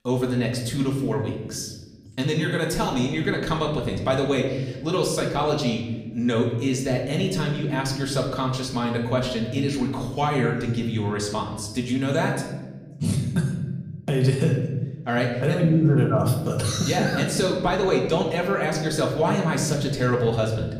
over the next two to four weeks? And then you're going to tell me and you're going to come up with things. By the way, little psychology note is that anytime you ask your subconscious mind a question, it is required to give you a response. Did you know that? I did. All right. I don't and, use it enough, but yeah. And so, by the way, don't ever ask yourself, why am I such a terrible husband?